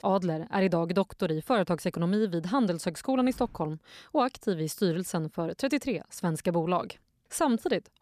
Adler är idag doktor i företagsekonomi vid Handelshögskolan i Stockholm och aktiv i styrelsen för 33 svenska bolag. Samtidigt